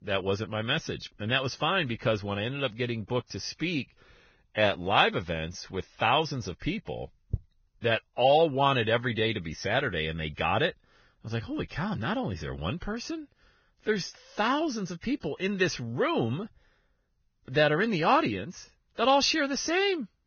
that wasn't my message. And that was fine because when I ended up getting booked to speak at live events with thousands of people that all wanted every day to be Saturday and they got it, I was like, holy cow, not only is there one person, there's thousands of people in this room that are in the audience that all share the same